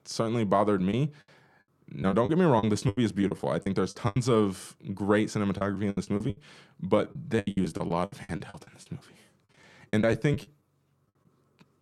certainly bothered me. Now, don't get me wrong, this movie is beautiful. I think there's tons of great cinematography in this movie, but they used a lot of handheld in this movie. And I think